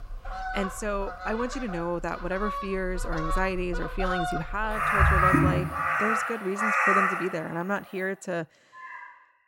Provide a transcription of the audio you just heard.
and so i want you to know that whatever fears or anxieties or feelings you have towards your love life there's good reasons for them to be there and i'm not here to